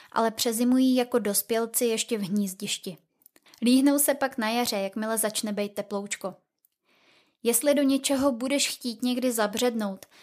ale přezimují jako dospělci ještě v hnízdišti. Líhnou se pak na jaře, jakmile začne být teploučko. Jestli do něčeho budeš chtít někdy zabřednout,